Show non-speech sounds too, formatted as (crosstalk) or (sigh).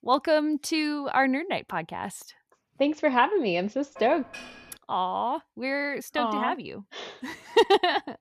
Welcome to our Nerd Night podcast. Thanks for having me. I'm so stoked. Aw, we're stoked Aww. to have you. (laughs)